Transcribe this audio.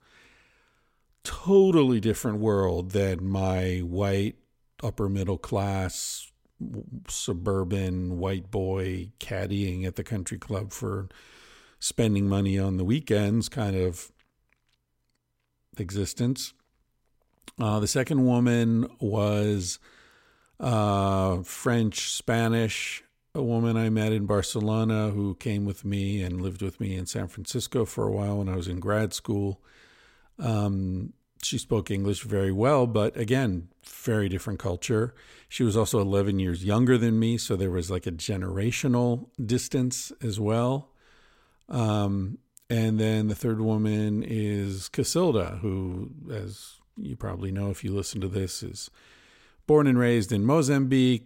Totally different world than my white, upper middle class, suburban white boy caddying at the country club for spending money on the weekends kind of existence. Uh, the second woman was. Uh, French, Spanish, a woman I met in Barcelona who came with me and lived with me in San Francisco for a while when I was in grad school. Um, she spoke English very well, but again, very different culture. She was also 11 years younger than me, so there was like a generational distance as well. Um, and then the third woman is Casilda, who, as you probably know if you listen to this, is. Born and raised in